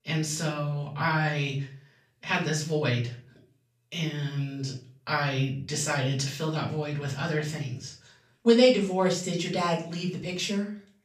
and so i had this void and I decided to fill that void with other things. When they divorced, did your dad leave the picture?